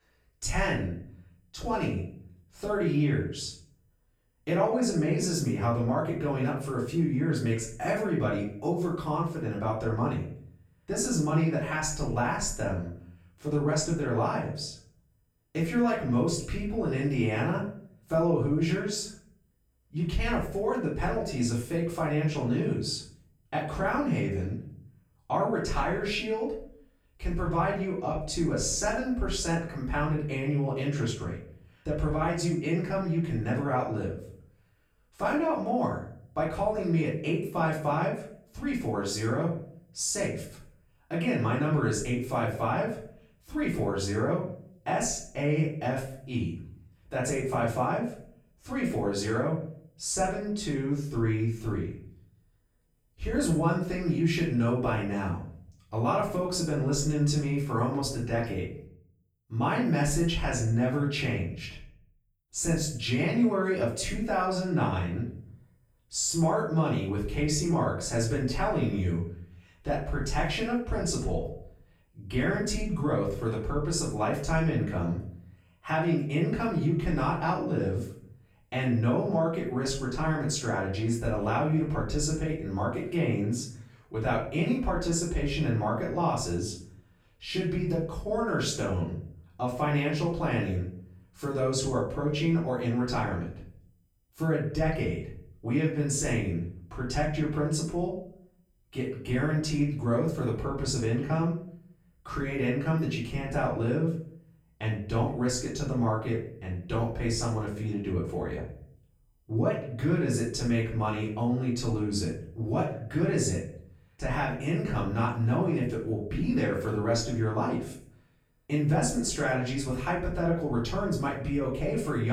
10, 20, 30 years. It always amazes me how the market going up for a few years makes everybody overconfident about their money. This is money that has to last them for the rest of their lives. If you're like most people in Indiana, fellow Hoosiers, you can't afford the penalties of fake financial news. At Crown Haven, our Retire Shield can provide you up to a 7% compounded annual interest rate that provides you income you can never outlive. Find out more by calling me at 855-340-SAFE. Again, my number is 855-340-SAFE. That's 855-340. Seven two three three. Here's one thing you should know by now: a lot of folks have been listening to me for almost a decade. My message has never changed. Since January of 2009, Smart Money with Casey Marks has been telling you that protection of principle, guaranteed growth for the purpose of lifetime income, having income you cannot outlive. And no market risk retirement strategies that allow you to participate in market gains without any participation in market losses should be the cornerstone of financial planning for those who are approaching or in retirement. For a decade, we have been saying protect your principal, get guaranteed growth for the purpose of income, create income that you can't outlive, and don't risk it to the market and don't pay someone a fee to do it for you. What good is it to make money only to lose it? What good is it to have income not knowing if it will be there for the rest of your life? Investment strategies with hypothetical returns might be okay for